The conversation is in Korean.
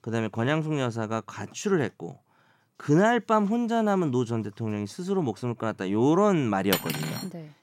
그다음에 권양숙 여사가 가출을 했고, 그날 밤 혼자 남은 노전 대통령이 스스로 목숨을 끊었다. 요런 말이었거든요.